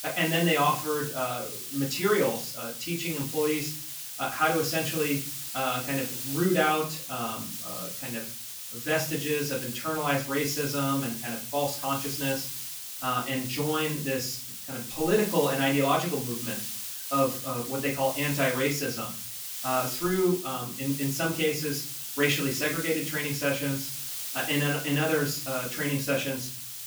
Uh, and then they offered uh, materials uh, teaching employees uh, how to essentially. Uh, kind of root out, um, uh, kind of vestiges of internalized racism and kind of false consciousness, uh, and join this kind of political and ideological movement of, of what they call anti-racism uh, through, um, in in some cases, racially segregated training sessions, uh, and in others, uh, training sessions